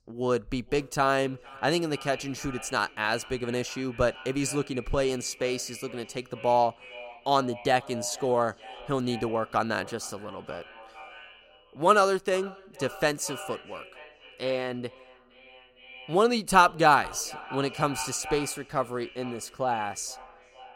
would be big time. I think in the catch and shoot it's not as big of an issue, but if he's looking to play in space, he's looking to take the ball on the deck and score, he'll need to work on that just a little bit. One other thing, defensive footwork. And one of the top guys when it comes to space recovery in this class